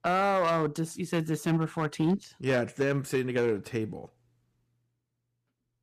oh oh you said december 14th yeah it's them sitting together at a table